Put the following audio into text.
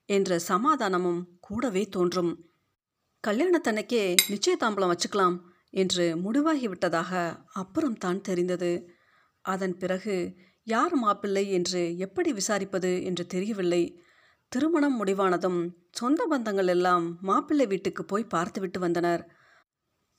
என்ற சமாதானமும் கூடவே தோன்றும் கல்யாணத்தன்னைக்கே நிச்சயதாம்பலம் வச்சுக்கலாம் என்று முடிவாகிவிட்டதாக அப்புறம்தான் தெரிந்தது அதன் பிறகு யார் மாப்பிள்ளை என்று எப்படி விசாரிப்பது என்று தெரியவில்லை திருமணம் முடிவானதும் சொந்த பந்தங்கள் எல்லாம் மாப்பிள்ளை வீட்டுக்கு போய் பார்த்துவிட்டு வந்தனர்